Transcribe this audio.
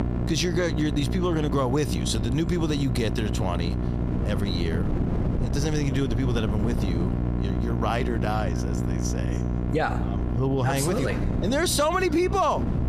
you're good you're, these people are going to grow with you so the new people that you get they're 20 every year it doesn't have anything to do with the people that have been with you your you're rider dies as they say yeah um, who will hang Absolutely. with you and there's so many people